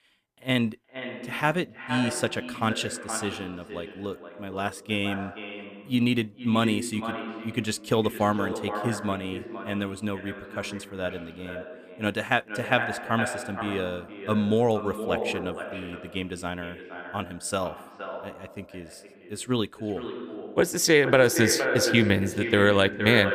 and to have it be such a conscious decision of like look my last game you needed money so you could you could just kill the farmer and take his money and there was no repercussions for that in the game you know to have, to have this karma system be a, a moral reflection of the, the game designer on himself i, I think is, is really cool what does it say about us as, as humans that they're like man